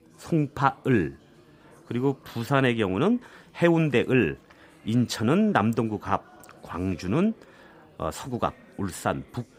송파을. 그리고 부산의 경우는 해운대을, 인천은 남동구 갑, 광주는 어, 서구 갑, 울산